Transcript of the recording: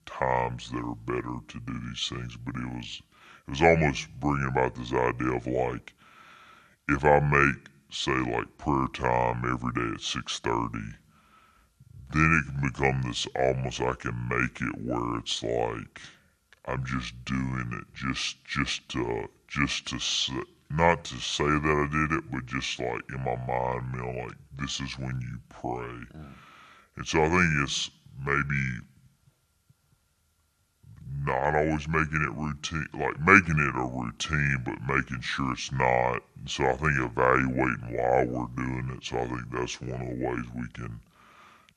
times that are better to do these things but it was it was almost bringing about this idea of like if i make say like prayer time every day at 6.30 then it can become this almost i can make it where it's like i'm just doing it just just to just to say, not to say that i did it but just like in my mind man you know, like this is when you pray mm. and so i think it's maybe not always making it routine like making it a routine but making sure it's not so i think evaluating why we're doing it so i think that's one of the ways we can